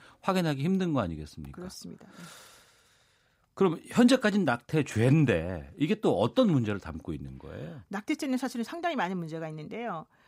확인하기 힘든 거 아니겠습니까? 그렇습니다. 네. 그럼 현재까지는 낙태죄인데 이게 또 어떤 문제를 담고 있는 거예요? 낙태죄는 사실은 상당히 많은 문제가 있는데요.